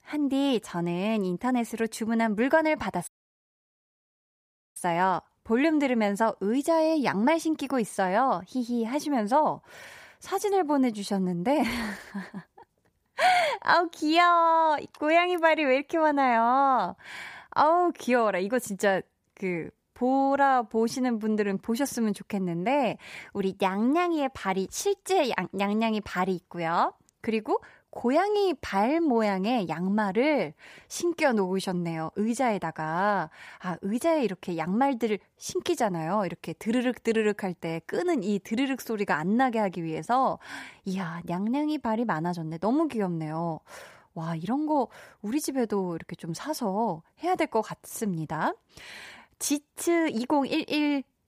한디, 저는 인터넷으로 주문한 물건을 받았어요. 볼륨 들으면서 의자에 양말 신기고 있어요. 히히 하시면서 사진을 보내주셨는데 아우, 귀여워. 고양이 발이 왜 이렇게 많아요. 아우, 귀여워라. 이거 진짜 그... 보라 보시는 분들은 보셨으면 좋겠는데 우리 양냥이의 발이 실제 양냥냥이 발이 있고요. 그리고 고양이 발 모양의 양말을 신겨 놓으셨네요. 의자에다가 아, 의자에 이렇게 양말들을 신기잖아요. 이렇게 드르륵드르륵 할때 끄는 이 드르륵 소리가 안 나게 하기 위해서 이야, 양냥이 발이 많아졌네. 너무 귀엽네요. 와, 이런 거 우리 집에도 이렇게 좀 사서 해야 될것 같습니다. 지츠2011